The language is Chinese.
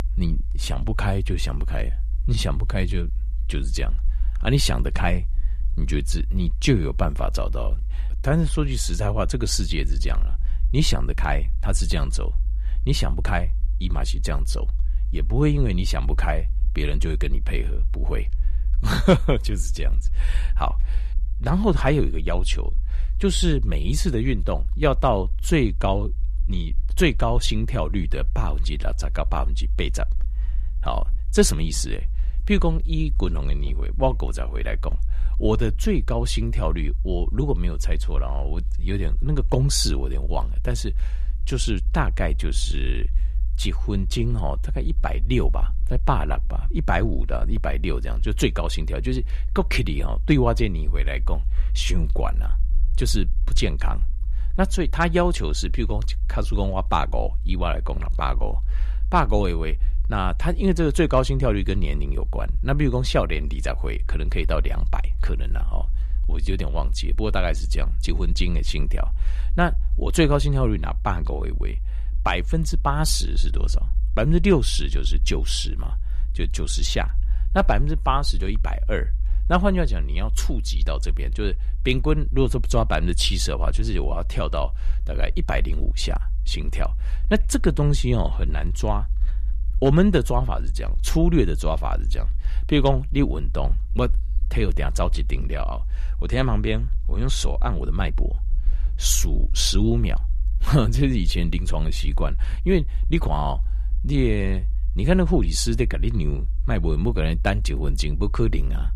，你想不开就想不开，你想不开就就是这样啊！你想得开，你就知，你就有办法找到。但是说句实在话，这个世界是这样了、啊，你想得开，他是这样走；你想不开，伊玛是这样走，也不会因为你想不开，别人就会跟你配合，不会。就是这样子，好。然后还有一个要求，就是每一次的运动要到最高你最高心跳率的八分之一，再再高八分之倍增。好，这什么意思、欸？譬如讲一股农的你回，我狗再回来讲，我的最高心跳率，我如果没有猜错然话，我有点那个公式我有点忘了，但是就是大概就是。结婚金哦，大概一百六吧，在八六吧，一百五的，一百六这样，就最高心跳就是够可以哦。对，我这你回来讲，血管呐，就是不健康。那所以他要求是，譬如说，他说跟我八个一外来供了八个，八个微微。那他因为这个最高心跳率跟年龄有关。那譬如说年，校联比赛会可能可以到两百，可能呢、啊、哦，我就有点忘记，不过大概是这样。结婚金的心跳，那我最高心跳率拿八个微位。百分之八十是多少？百分之六十就是九十嘛，就九十下。那百分之八十就一百二。那换句话讲，你要触及到这边，就是，冰棍，如果说不抓百分之七十的话，就是我要跳到大概一百零五下心跳。那这个东西哦、喔，很难抓。我们的抓法是这样，粗略的抓法是这样。比如讲，你稳东，我他有点着急顶掉啊，我停在旁边，我用手按我的脉搏，数十五秒。这是以前临床的习惯，因为你看哦，你你看那护理师在你给你量脉搏，不可能单节分钟不可能啊